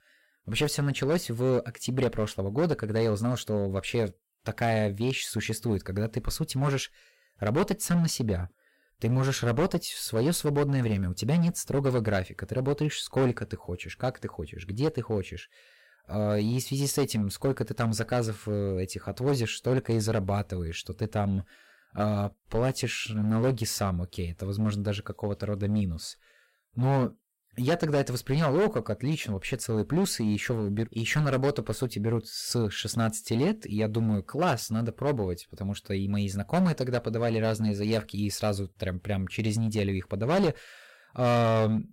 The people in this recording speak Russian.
Вообще все началось в октябре прошлого года, когда я узнал, что вообще такая вещь существует, когда ты, по сути, можешь работать сам на себя, ты можешь работать в свое свободное время, у тебя нет строгого графика, ты работаешь сколько ты хочешь, как ты хочешь, где ты хочешь. И в связи с этим, сколько ты там заказов этих отвозишь, столько и зарабатываешь, что ты там платишь налоги сам, окей, это, возможно, даже какого-то рода минус. Но... Я тогда это воспринял, о, как отлично, вообще целые плюсы, и еще, бер... еще на работу, по сути, берут с 16 лет, и я думаю, класс, надо пробовать, потому что и мои знакомые тогда подавали разные заявки, и сразу, прям, прям через неделю их подавали.